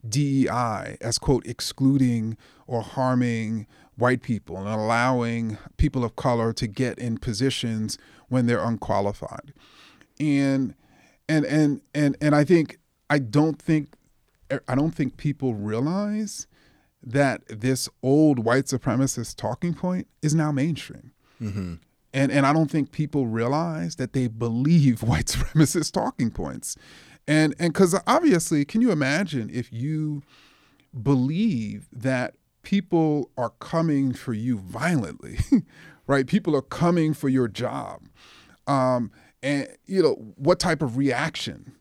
DEI as, quote, excluding or harming. White people and allowing people of color to get in positions when they're unqualified, and and and and and I think I don't think I don't think people realize that this old white supremacist talking point is now mainstream, mm-hmm. and and I don't think people realize that they believe white supremacist talking points, and and because obviously, can you imagine if you believe that? People are coming for you violently, right? People are coming for your job. Um, and, you know, what type of reaction